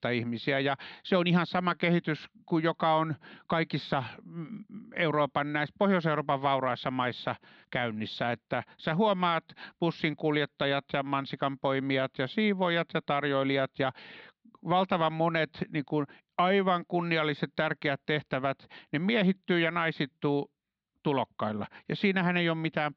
ihmisiä, ja se on ihan sama kehitys kuin joka on kaikissa Euroopan, näissä Pohjois-Euroopan vauraissa maissa käynnissä, että sä huomaat bussin kuljettajat ja mansikanpoimijat ja siivojat ja tarjoilijat ja valtavan monet niin kuin aivan kunnialliset, tärkeät tehtävät, ne miehittyy ja naisittuu tulokkailla, ja siinähän ei ole mitään